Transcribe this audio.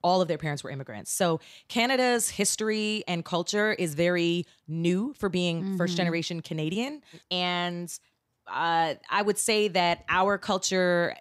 all of their parents were immigrants so canada's history and culture is very new for being mm-hmm. first generation canadian and uh, i would say that our culture